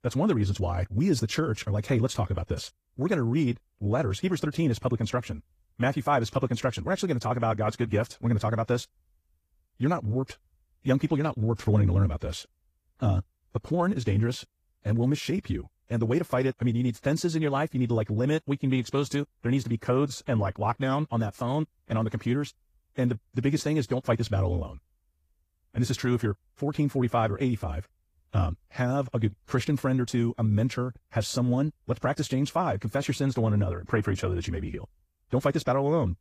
that's one of the reasons why we as the church are like hey let's talk about this we're going to read letters hebrews 13 is public instruction matthew 5 is public instruction we're actually going to talk about god's good gift we're going to talk about this you're not warped, young people, you're not warped for wanting to learn about this. Uh, but porn is dangerous and will misshape you. And the way to fight it, I mean, you need fences in your life. You need to like limit what you can be exposed to. There needs to be codes and like lockdown on that phone and on the computers. And the, the biggest thing is don't fight this battle alone. And this is true if you're 14, 45 or 85, um, have a good Christian friend or two, a mentor, have someone. Let's practice James 5. Confess your sins to one another and pray for each other that you may be healed. Don't fight this battle alone.